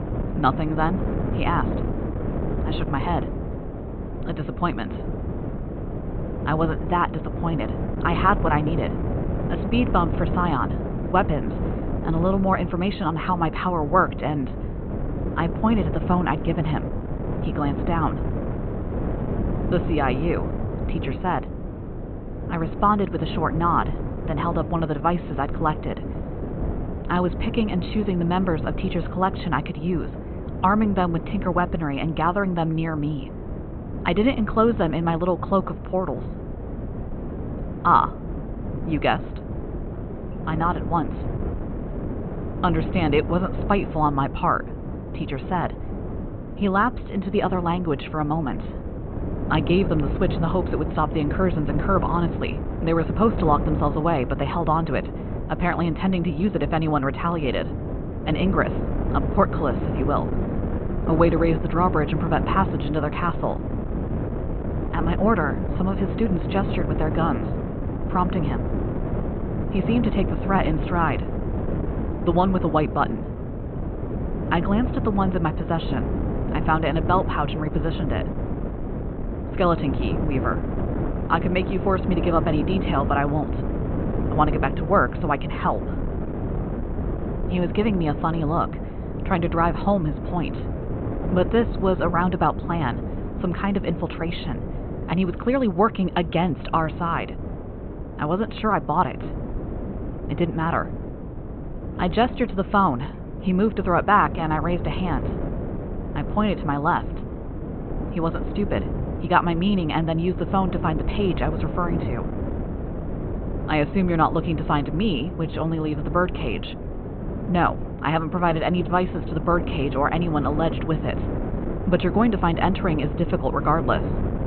Nothing then? He asked. I shook my head. A disappointment. I wasn't that disappointed. I had what I needed a speed bump for Scion, weapons, and a little more information on how my power worked, and. I pointed at the phone I'd given him. He glanced down. The CIU, teacher said. I responded with a short nod, then held up one of the devices I'd collected. I was picking and choosing the members of teacher's collection I could use, arming them with tinker weaponry, and gathering them near me i didn't enclose them in my little cloak of portals." "ah, you guessed." i nodded once. "understand, it wasn't spiteful on my part," teacher said. he lapsed into the other language for a moment. "i gave them the switch in the hopes it would stop the incursions and curb honestly. they were supposed to lock themselves away, but they held on to it, apparently intending to use it if anyone retaliated. an ingress, a portcullis, if you will. a way to raise the drawbridge and prevent passage into their castle at my order some of his students gestured with their guns, prompting him. he seemed to take the threat in stride. the one with the white button. i glanced at the ones in my possession. i found it in a belt pouch and repositioned it. "skeleton key, weaver. i could make you force me to give up any detail, but i won't. i want to get back to work so i can help." he was giving me a funny look, trying to drive home his point. but this was a roundabout plan, some kind of infiltration. And he was clearly working against our side. I wasn't sure I bought it. It didn't matter. I gestured to the phone. He moved to throw it back, and I raised a hand. I pointed to my left. He wasn't stupid. He got my meaning and then used the phone to find the page I was referring to. I assume you're not looking to find me, which only leaves the birdcage. No, I haven't provided any advices to the birdcage or anyone alleged with it. But you're going to find entering is difficult regardless.